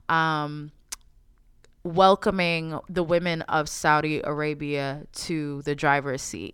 Um, welcoming the women of Saudi Arabia to the driver's